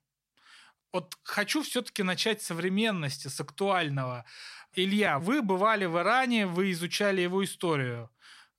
Вот хочу все-таки начать с современности, с актуального. Илья, вы бывали в Иране, вы изучали его историю.